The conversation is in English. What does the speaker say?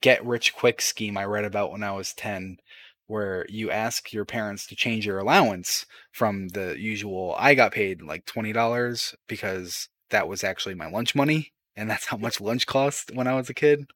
get rich quick scheme i read about when i was 10 where you ask your parents to change your allowance from the usual i got paid like $20 because that was actually my lunch money and that's how much lunch cost when i was a kid